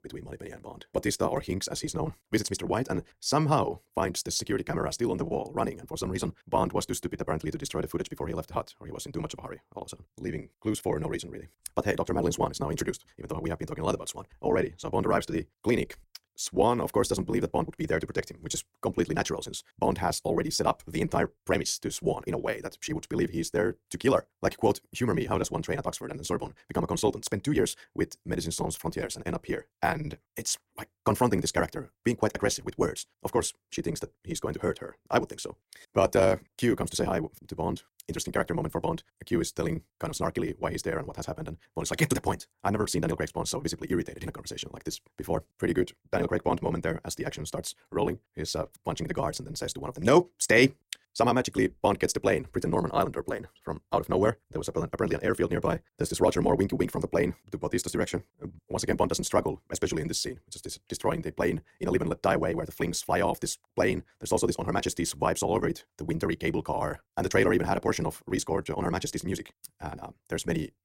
between Moneypenny and Bond. Batista, or Hinks as he's known, visits Mr. White and somehow finds the security camera still on the wall running and for some reason bond was too stupid apparently to destroy the footage before he left the hut or he was in too much of a hurry all of a sudden leaving clues for no reason really but hey dr madeline swan is now introduced even though we have been talking a lot about swan already so bond arrives to the clinic swan of course doesn't believe that bond would be there to protect him which is completely natural since Bond has already set up the entire premise to Swan in a way that she would believe he's there to kill her. Like, quote, humor me, how does one train at Oxford and then Sorbonne become a consultant? Spend two years with Medicine Sans Frontiers and end up here. And it's like confronting this character, being quite aggressive with words. Of course she thinks that he's going to hurt her. I would think so. But uh, Q comes to say hi to Bond. Interesting character moment for Bond. Q is telling kind of snarkily why he's there and what has happened. And Bond is like, get to the point. I've never seen Daniel Craig's Bond so visibly irritated in a conversation like this before. Pretty good Daniel Craig Bond moment there as the action starts rolling. He's uh, punching the guards and then says to one of them, no, stay. Somehow magically, Bond gets the plane, Britain Norman Islander plane, from out of nowhere. There was apparently an airfield nearby. There's this Roger Moore winky wink from the plane to Bautista's direction. Once again, Bond doesn't struggle, especially in this scene. It's just this destroying the plane in a live and let die way where the flings fly off this plane. There's also this on Her Majesty's vibes all over it the wintry cable car. And the trailer even had a portion of Rescored uh, on Her Majesty's music. And uh, there's many